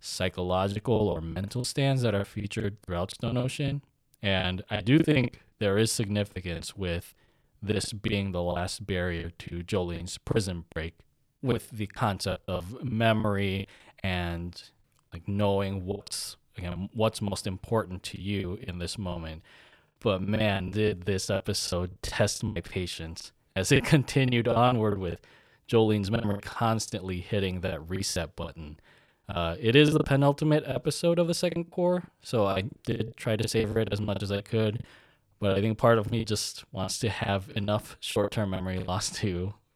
psychological or mental stands that are featured throughout stone ocean and i do think there is significance with this being the last barrier to jolene's prison break with the concept of memory and like knowing what's again, what's most important to you in this moment but man, did this episode test my patience as it continued onward with Jolene's memory constantly hitting that reset button. Uh, it is the penultimate episode of the second core, so I did try to savor it as much as I could. But I think part of me just wants to have enough short term memory loss to